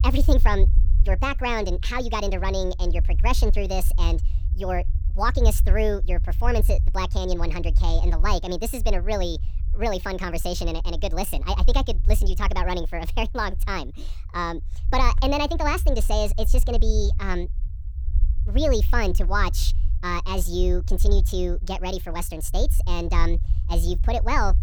everything from. Your background and how you got into running and your progression through this, and your walking us through your performance at the Black Canyon 100K and the like. I mean, this has been a really, really fun conversation and a, and a good listen. I, I think I could listen to you talk about running for a very long time. Um, but, uh, and then I think the last thing to say is it's just going to be um, really fun to watch. Uh, as you continue to get ready for western states and um, as you've put it well,